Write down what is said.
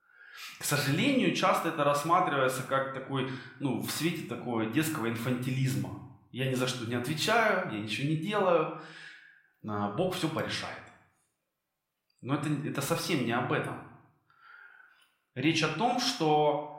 К сожалению, часто это рассматривается как такой, ну, в свете такого детского инфантилизма. Я ни за что не отвечаю, я ничего не делаю, Бог все порешает. Но это, это совсем не об этом. Речь о том, что